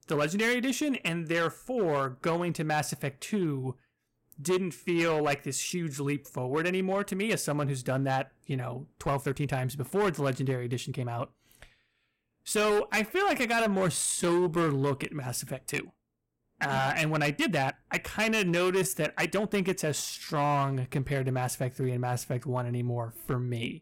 The Legendary Edition, and therefore, going to Mass Effect 2 didn't feel like this huge leap forward anymore to me as someone who's done that, you know, 12, 13 times before the Legendary Edition came out. So I feel like I got a more sober look at Mass Effect 2. Uh, and when I did that, I kind of noticed that I don't think it's as strong compared to Mass Effect 3 and Mass Effect 1 anymore for me.